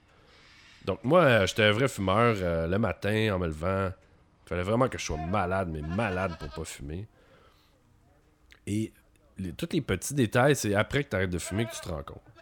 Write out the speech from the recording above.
Donc moi, j'étais un vrai fumeur. Euh, le matin, en me levant, il fallait vraiment que je sois malade, mais malade pour pas fumer. Et les, tous les petits détails c'est après que tu t'arrêtes de fumer que tu te rends compte